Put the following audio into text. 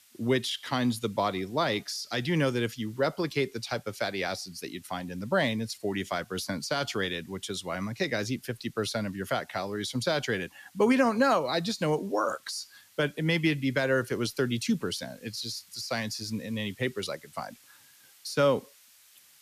which kinds the body likes. I do know that if you replicate the type of fatty acids that you'd find in the brain, it's 45% saturated, which is why I'm like, "Hey guys, eat 50% of your fat calories from saturated." But we don't know. I just know it works. But it, maybe it'd be better if it was 32%. It's just the science isn't in any papers I could find. So